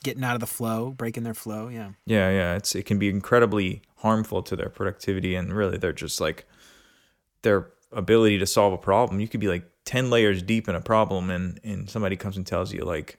getting out of the flow, breaking their flow. Yeah, yeah, yeah. It's it can be incredibly harmful to their productivity and really they're just like their ability to solve a problem. You could be like ten layers deep in a problem and and somebody comes and tells you like